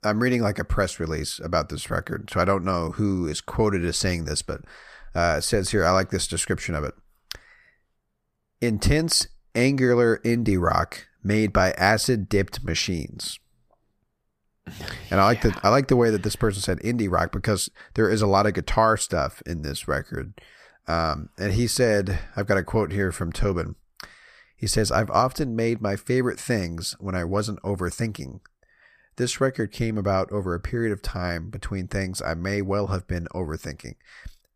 I'm reading like a press release about this record, so I don't know who is quoted as saying this, but uh, it says here, I like this description of it. Intense angular indie rock made by acid dipped machines. And I like, yeah. the, I like the way that this person said indie rock because there is a lot of guitar stuff in this record. Um, and he said, I've got a quote here from Tobin. He says, I've often made my favorite things when I wasn't overthinking. This record came about over a period of time between things I may well have been overthinking.